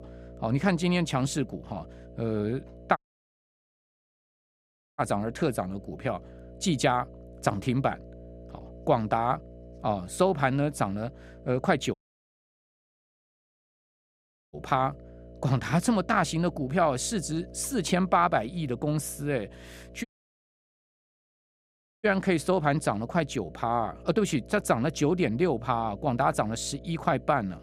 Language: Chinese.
。好、哦，你看今天强势股哈，呃，大涨而特涨的股票，绩家涨停板，好、哦，广达啊、哦，收盘呢涨了呃快九趴，广达这么大型的股票，市值四千八百亿的公司诶，居然可以收盘涨了快九趴、啊，呃，对不起，它涨了九点六趴，广达涨了十一块半呢